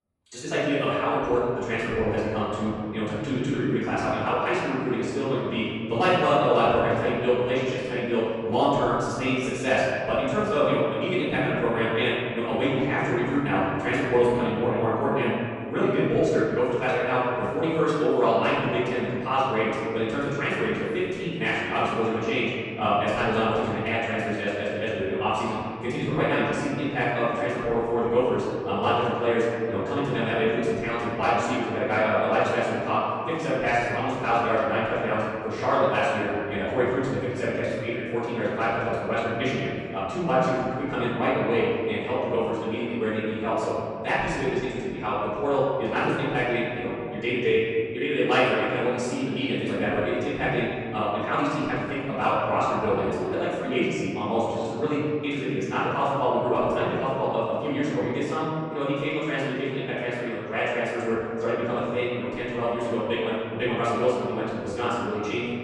just this idea of how important the transfer portal has become to you know t- to the to the recruiting class. How you know how high school recruiting is still going to be the lifeblood of a lot of programs. It's how you build relationships. It's how you build. Long term sustained success. But in terms of, you know, immediate impact on a program and, you know, a way you have to recruit now, the transfer portal is becoming more and more important and really did bolster the Gophers class. Right now, they're 41st overall, 9th in the Big Ten in the composite ratings. But in terms of transfer ratings, they're 15th nationally. And obviously, those are going to change. Um, as time goes on, more teams are going to add transfers as as the as the you know off season continues. But right now, you can see the impact of the transfer portal for the Gophers. Um, a lot of different players, you know, coming to them that way, including some talented wide receivers. They got a guy, uh, Elijah Spencer, who caught 57 passes for almost a thousand yards and nine touchdowns. For Charlotte last year, and uh, Corey Crooms, who had 57 catches for 814 yards and five touchdowns for Western Michigan, uh, two wide receivers who could come in right away and help the Gophers immediately where they need help. So that piece of it is interesting to me. How the portal is not just impacting you know your day to day, your day to day life, or you know kind of what we see in the media and things like that, but it's impacting. Um, you know how these teams have to think about roster building it 's a little bit like free agency almost, which is just a really interesting thing it 's not the college football we grew up with it 's not even the college football of a few years ago where you 'd get some you know the occasional transfer the occasional impact transfer you know grad transfers were starting to become a thing you know ten twelve years ago the big one a uh, big one Russell Wilson when he went to Wisconsin and really changed